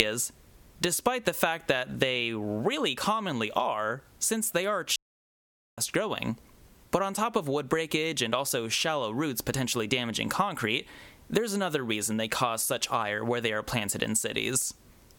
despite the fact that they really commonly are, since they are cheap fast growing. But on top of wood breakage and also shallow roots potentially damaging concrete, there's another reason they cause such ire where they are planted in cities.